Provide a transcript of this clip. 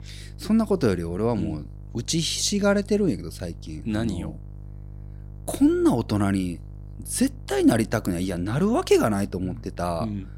そんなことより俺はもう、うんうちひしがれてるんやけど最近。何をこんな大人に絶対なりたくない。いや、なるわけがないと思ってた